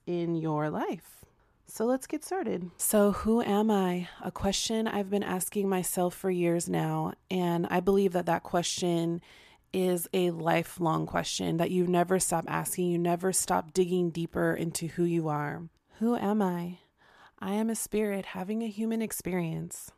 in your life. So let's get started. So, who am I? A question I've been asking myself for years now. And I believe that that question. Is a lifelong question that you never stop asking. You never stop digging deeper into who you are. Who am I? I am a spirit having a human experience,